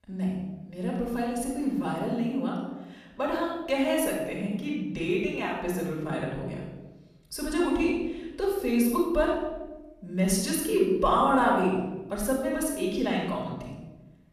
नहीं मेरा प्रोफाइल ऐसे कोई वायरल नहीं हुआ बट हां कह सकते हैं कि डेटिंग ऐप पे जरूर वायरल हो गया सुबह जब उठी तो फेसबुक पर मैसेजेस की बाढ़ आ गई और सब में बस एक ही लाइन कॉमन थी